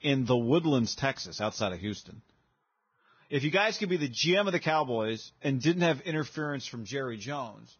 in the Woodlands, Texas outside of Houston. If you guys could be the GM of the Cowboys and didn't have interference from Jerry Jones,